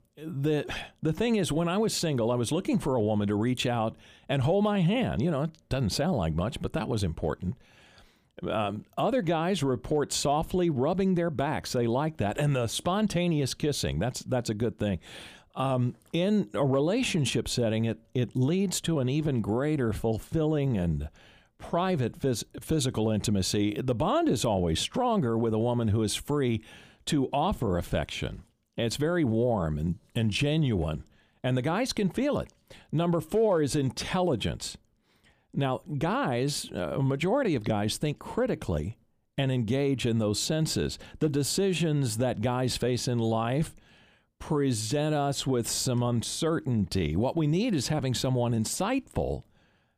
the The thing is, when I was single, I was looking for a woman to reach out and hold my hand. You know, it doesn't sound like much, but that was important. Um, other guys report softly rubbing their backs. They like that. And the spontaneous kissing, that's that's a good thing. Um, in a relationship setting, it it leads to an even greater fulfilling and private phys, physical intimacy. The bond is always stronger with a woman who is free to offer affection. It's very warm and, and genuine. and the guys can feel it. Number four is intelligence. Now guys, a majority of guys think critically and engage in those senses. The decisions that guys face in life present us with some uncertainty. What we need is having someone insightful